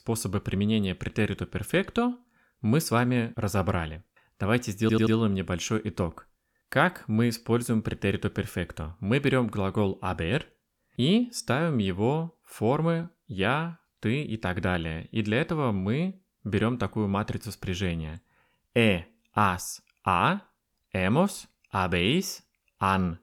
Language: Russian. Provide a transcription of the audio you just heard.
применения притериту перфекто Мы с вами разобрали. Давайте сделаем небольшой итог. Как мы используем претерито-перфекто? Мы берем глагол абер и ставим его в формы я, ты и так далее. И для этого мы берем такую матрицу спряжения: «Э», ас, а, эмос, абис, ан.